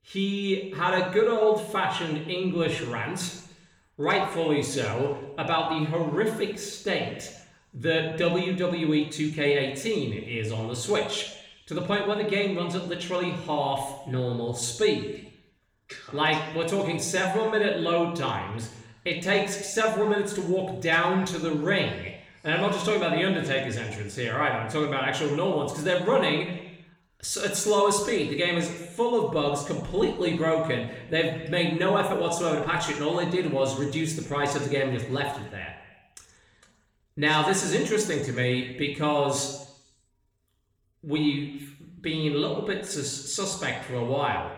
he had a good old fashioned English rant, rightfully so, about the horrific state that WWE 2K18 is on the Switch, to the point where the game runs at literally half normal speed. God. Like, we're talking several minute load times. It takes several minutes to walk down to the ring. And I'm not just talking about The Undertaker's entrance here either, I'm talking about actual normal ones, because they're running. So at slower speed, the game is full of bugs, completely broken. They've made no effort whatsoever to patch it, and all they did was reduce the price of the game and just left it there. Now, this is interesting to me because we've been a little bit suspect for a while